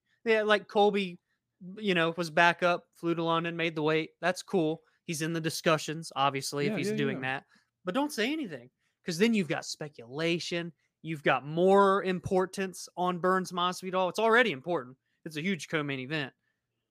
Yeah, like Colby, you know, was back up, flew to London, made the weight. That's cool. He's in the discussions, obviously, yeah, if he's yeah, doing yeah. that. But don't say anything because then you've got speculation. You've got more importance on Burns' Moss All it's already important. It's a huge co-main event